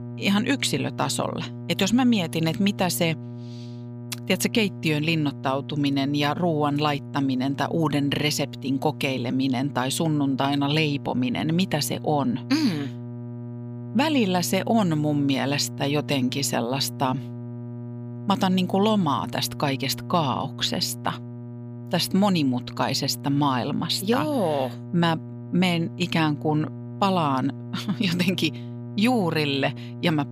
ihan yksilötasolla. Että jos mä mietin, että mitä se... Tiedätkö, se keittiön linnottautuminen ja ruoan laittaminen tai uuden reseptin kokeileminen tai sunnuntaina leipominen, mitä se on? Mm. Välillä se on mun mielestä jotenkin sellaista. Mä otan niin kuin lomaa tästä kaikesta kaauksesta, tästä monimutkaisesta maailmasta. Joo. Mä menen ikään kuin palaan jotenkin juurille ja mä